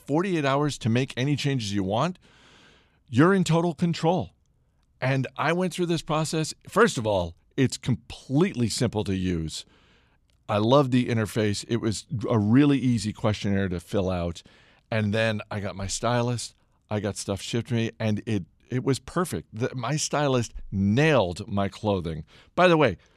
48 hours to make any changes you want. You're in total control. And I went through this process first of all. It's completely simple to use. I love the interface. It was a really easy questionnaire to fill out. And then I got my stylist, I got stuff shipped to me, and it, it was perfect. The, my stylist nailed my clothing. By the way,